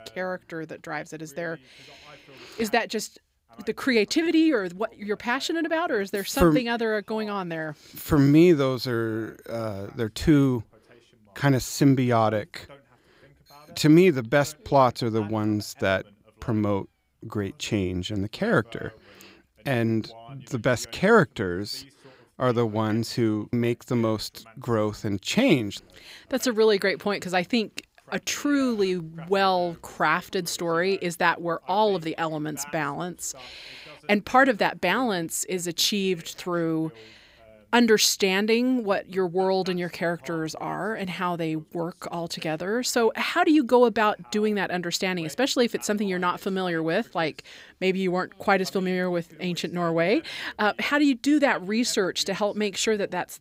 character that drives it? Is there is that just the creativity or what you're passionate about or is there something for, other going on there for me those are uh, they're two kind of symbiotic to me the best plots are the ones that promote great change in the character and the best characters are the ones who make the most growth and change that's a really great point because i think a truly well crafted story is that where all of the elements balance. And part of that balance is achieved through understanding what your world and your characters are and how they work all together. So, how do you go about doing that understanding, especially if it's something you're not familiar with, like maybe you weren't quite as familiar with ancient Norway? Uh, how do you do that research to help make sure that that's,